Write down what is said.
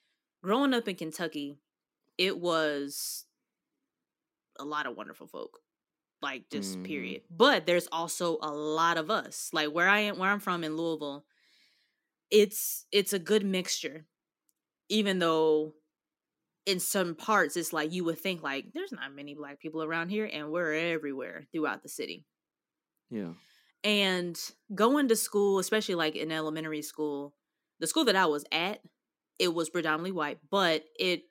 growing up in Kentucky, it was a lot of wonderful folk. Like Mm just period. But there's also a lot of us. Like where I am, where I'm from in Louisville, it's it's a good mixture, even though in some parts it's like you would think like there's not many black people around here and we're everywhere throughout the city yeah and going to school especially like in elementary school the school that i was at it was predominantly white but it